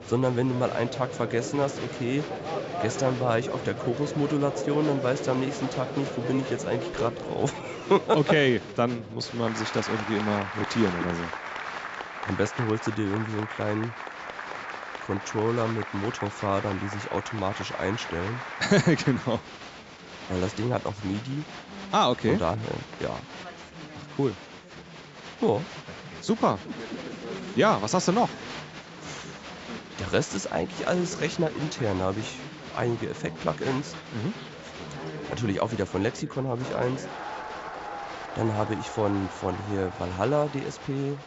sondern wenn du mal einen Tag vergessen hast, okay, Gestern war ich auf der Chorusmodulation, dann weißt du am nächsten Tag nicht, wo bin ich jetzt eigentlich gerade drauf. okay, dann muss man sich das irgendwie immer notieren oder so. Am besten holst du dir irgendwie so einen kleinen Controller mit Motorfadern, die sich automatisch einstellen. genau. Weil das Ding hat noch MIDI. Ah, okay. Von daher, ja. Ach, cool. Ja. Super. Ja, was hast du noch? Der Rest ist eigentlich alles rechnerintern. Da habe ich einige Effekt-Plugins. Mhm. Natürlich auch wieder von Lexicon habe ich eins. Dann habe ich von, von hier Valhalla DSP